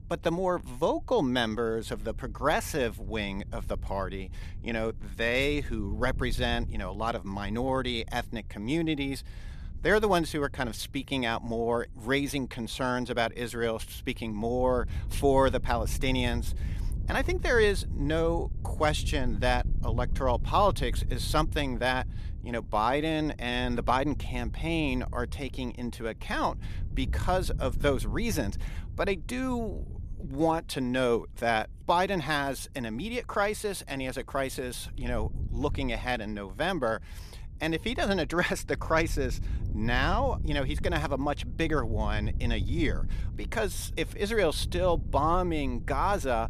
But the more vocal members of the progressive wing of the party, you know, they who represent, you know, a lot of minority ethnic communities, they're the ones who are kind of speaking out more, raising concerns about Israel, speaking more for the Palestinians. And I think there is no question that electoral politics is something that, you know, Biden and the Biden campaign are taking into account because of those reasons. But I do want to note that Biden has an immediate crisis and he has a crisis, you know, looking ahead in November. And if he doesn't address the crisis now, you know, he's going to have a much bigger one in a year. Because if Israel's still bombing Gaza